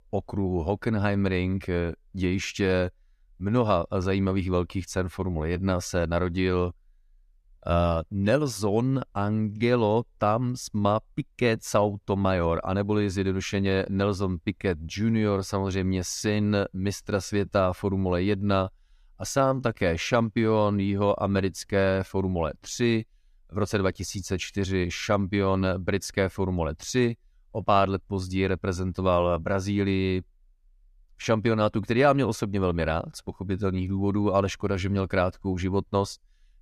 okruhu Hockenheimring, dějiště je mnoha zajímavých velkých cen Formule 1, se narodil. Nelson Angelo Tamsma má Piquet Sauto Major, a neboli zjednodušeně Nelson Piquet Junior, samozřejmě syn mistra světa Formule 1 a sám také šampion jeho americké Formule 3, v roce 2004 šampion britské Formule 3, o pár let později reprezentoval Brazílii, v šampionátu, který já měl osobně velmi rád, z pochopitelných důvodů, ale škoda, že měl krátkou životnost